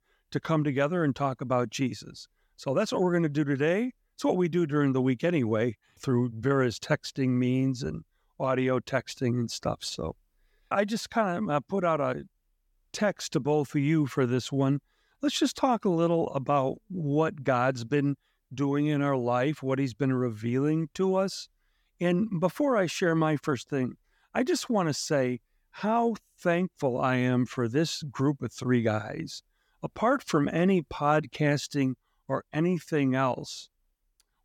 to come together and talk about Jesus. So that's what we're going to do today. It's what we do during the week anyway, through various texting means and audio texting and stuff. So I just kind of put out a. Text to both of you for this one. Let's just talk a little about what God's been doing in our life, what He's been revealing to us. And before I share my first thing, I just want to say how thankful I am for this group of three guys. Apart from any podcasting or anything else,